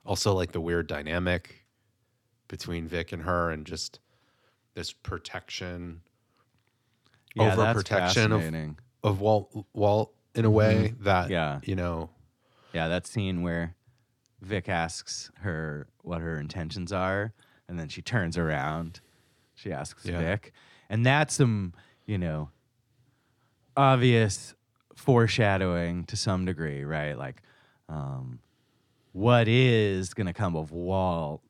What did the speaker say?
also like the weird dynamic between Vic and her and just this protection, yeah, overprotection of of Walt, Walt in a mm-hmm. way that yeah. you know yeah that scene where Vic asks her what her intentions are and then she turns around. She asks yeah. Vic, and that's some, you know, obvious foreshadowing to some degree, right? Like, um, what is going to come of Walt